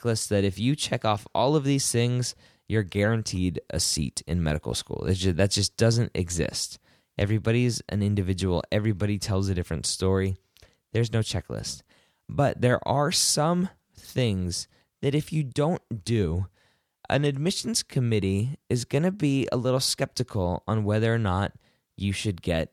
that if you check off all of these things, you're guaranteed a seat in medical school. It's just, that just doesn't exist. Everybody's an individual, everybody tells a different story. There's no checklist. But there are some things that if you don't do, an admissions committee is going to be a little skeptical on whether or not you should get.